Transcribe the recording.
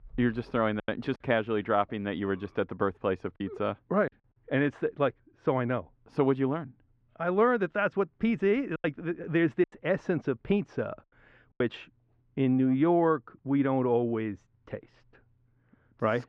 You're just throwing that in, just casually dropping that you were just at the birthplace of pizza? Right. And it's like, so I know. So, what'd you learn? I learned that that's what pizza is. Like, th- there's this essence of pizza, which in New York, we don't always taste. Right?